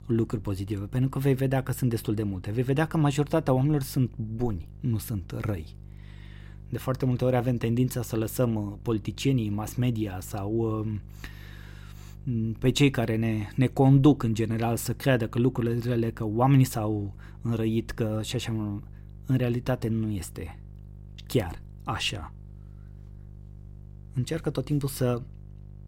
Lucruri pozitive, pentru că vei vedea că sunt destul de multe. Vei vedea că majoritatea oamenilor sunt buni, nu sunt răi. De foarte multe ori avem tendința să lăsăm politicienii, mass media sau pe cei care ne, ne conduc în general să creadă că lucrurile rele, că oamenii s-au înrăit, că și așa, așa în realitate nu este chiar așa. Încearcă tot timpul să